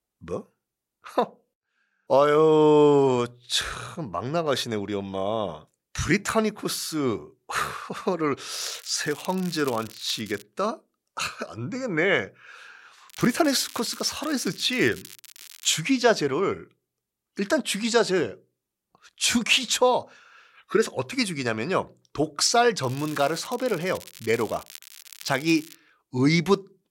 뭐? 아유, 참 막나가시네, 우리 엄마. 브리타니쿠스 를새 황제로 앉히겠다안 되겠네 브리타니쿠스가 살아있었지 죽이자제를. 죽이자제. 죽이자 제를 일단 죽이자 제 죽이죠 그래서 어떻게 죽이냐면요 독살 전문가를 섭외를 해요 네로가 자기 의붓